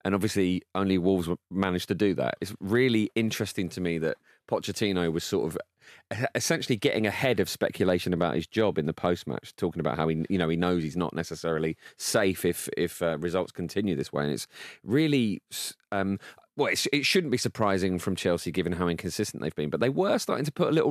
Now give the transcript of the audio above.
And obviously, only Wolves managed to do that. It's really interesting to me that Pochettino was sort of essentially getting ahead of speculation about his job in the post-match, talking about how he, you know, he knows he's not necessarily safe if if uh, results continue this way. And it's really. Um, well, it shouldn't be surprising from Chelsea, given how inconsistent they've been. But they were starting to put a